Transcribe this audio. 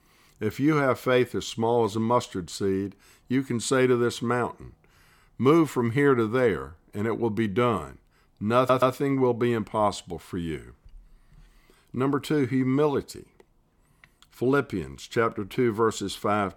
if you have faith as small as a mustard seed, you can say to this mountain, move from here to there, and it will be done. Nothing will be impossible for you." Number two, humility. Philippians chapter two verses five